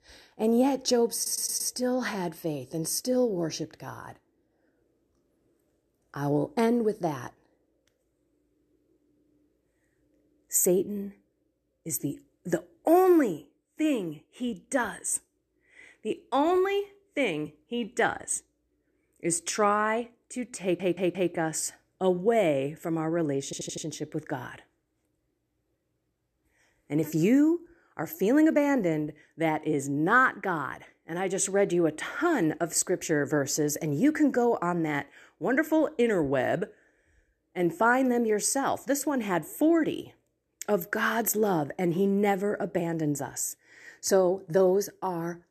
And yet Job still had faith and still worshiped God. I will end with that. Satan is the, the only thing he does. The only thing he does is try to take us away from our relationship with God. And if you are feeling abandoned, that is not God. And I just read you a ton of scripture verses, and you can go on that wonderful interweb and find them yourself. This one had 40 of God's love, and He never abandons us. So those are